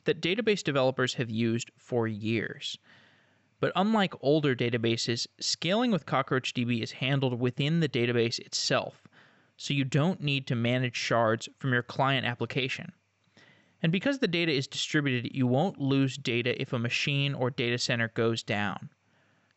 that database developers have used for years. But unlike older databases, scaling with CockroachDB is handled within the database itself, so you don't need to manage shards from your client application. And because the data is distributed, you won't lose data if a machine or data center goes down.